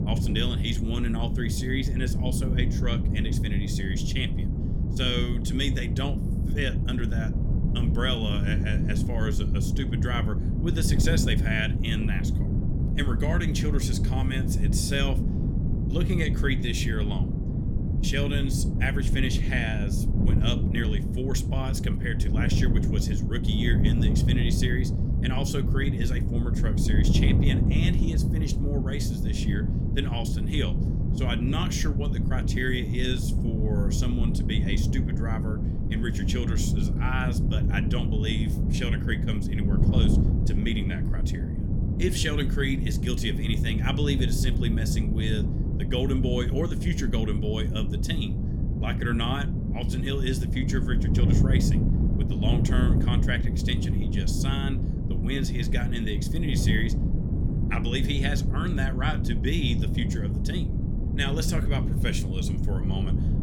Austin Dillon, he's won in all three series and is also a truck and Xfinity Series champion. So to me, they don't fit under that umbrella as far as a stupid driver with the success they've had in NASCAR. And regarding Childress's comments itself, looking at Creed this year alone, Sheldon's average finish has went up nearly four spots compared to last year, which was his rookie year in the Xfinity series. And also, Creed is a former Truck Series champion, and he has finished more races this year than Austin Hill. So, I'm not sure what the criteria is for someone to be a stupid driver in Richard Childress's eyes, but I don't believe Sheldon Creed comes anywhere close to meeting that criteria. If Sheldon Creed is guilty of anything, I believe it is simply messing with the Golden Boy or the future Golden Boy of the team. Like it or not, Austin Hill is the future of Richard Childress racing with the long-term contract extension he just signed the wins he has gotten in the xfinity series i believe he has earned that right to be the future of the team now let's talk about professionalism for a moment